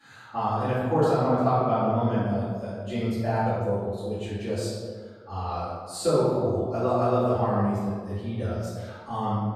and of course i want to talk about in a moment uh, uh, james backup vocals which are just uh so cool i love i love the harmonies that that he does um